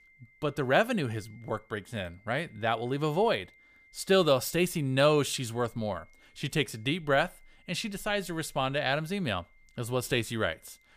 but the revenue his work breaks in, right? That will leave a void. Still, though, Stacy knows she's worth more. She takes a deep breath and she decides to respond to Adam's email, is what well Stacy writes.